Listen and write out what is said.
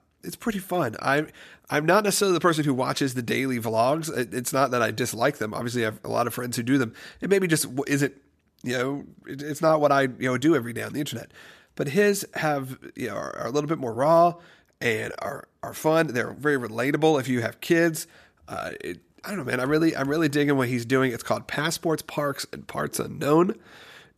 it's pretty fun. I'm I'm not necessarily the person who watches the daily vlogs. It's not that I dislike them. Obviously, I have a lot of friends who do them. It maybe just is it, you know. It's not what I you know do every day on the internet. But his have you know are, are a little bit more raw and are are fun. They're very relatable. If you have kids, uh, it, I don't know, man. I really I'm really digging what he's doing. It's called Passports, Parks, and Parts Unknown.